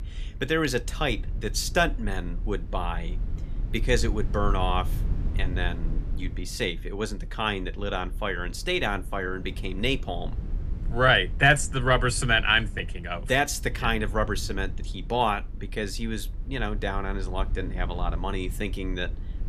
But there was a type that stuntmen would buy because it would burn off, and then you'd be safe. It wasn't the kind that lit on fire and stayed on fire and became napalm. Right. That's the rubber cement I'm thinking of. That's the yeah. kind of rubber cement that he bought because he was, you know, down on his luck, didn't have a lot of money, thinking that,